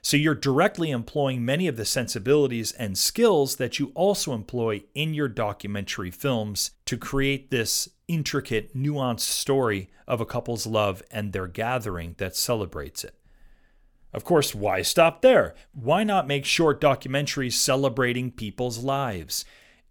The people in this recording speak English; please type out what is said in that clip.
so you're directly employing many of the sensibilities and skills that you also employ in your documentary films to create this Intricate, nuanced story of a couple's love and their gathering that celebrates it. Of course, why stop there? Why not make short documentaries celebrating people's lives?